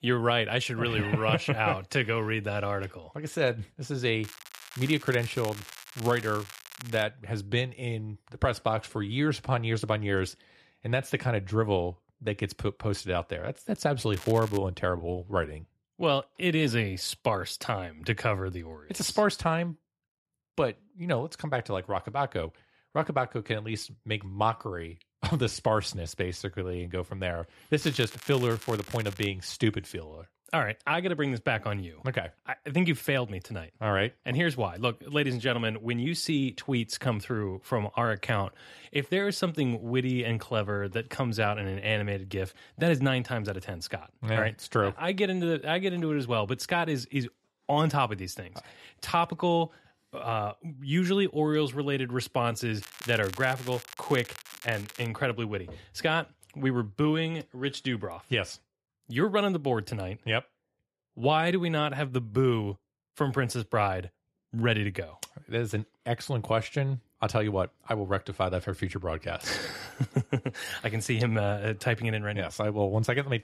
you're right. I should really rush out to go read that article. Like I said, this is a media credentialed writer that has been in the press box for years upon years upon years, and that's the kind of drivel that gets put, posted out there. That's that's absolutely horrible and terrible writing. Well, it is a sparse time to cover the Orioles. It's a sparse time, but you know, let's come back to like Rockabacko. Rockabacko can at least make mockery of the sparseness, basically, and go from there. This is just filler for the point of being stupid filler. All right, I got to bring this back on you. Okay, I think you have failed me tonight. All right, and here's why. Look, ladies and gentlemen, when you see tweets come through from our account, if there is something witty and clever that comes out in an animated gif, that is nine times out of ten, Scott. Yeah, All right, it's true. I get into the, I get into it as well, but Scott is is on top of these things, topical. Uh usually Orioles related responses that are graphical, quick, and incredibly witty. Scott, we were booing Rich dubroff Yes. You're running the board tonight. Yep. Why do we not have the boo from Princess Bride ready to go? That is an excellent question. I'll tell you what, I will rectify that for future broadcasts. I can see him uh typing it in right yes, now. Yes, I will once one second. Let me